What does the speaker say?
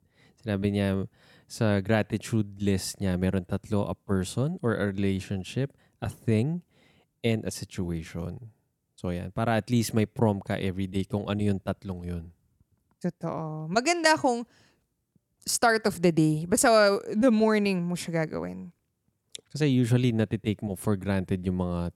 Sinabi niya sa gratitude list niya meron tatlo a person or a relationship, a thing, and a situation. So, yan. Para at least may prom ka everyday kung ano yung tatlong yun. Totoo. Maganda kung start of the day. Basta uh, the morning mo siya gagawin. Kasi usually, nati-take mo for granted yung mga